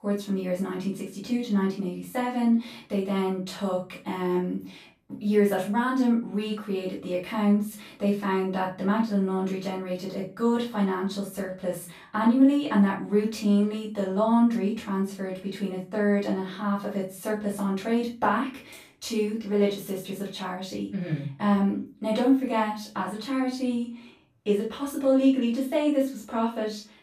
from the years 1962 to 1987. They then took... Um, Years at random, recreated the accounts. They found that the Magdalen Laundry generated a good financial surplus annually and that routinely the laundry transferred between a third and a half of its surplus on trade back to the Religious Sisters of Charity. Mm-hmm. Um, now, don't forget, as a charity, is it possible legally to say this was profit?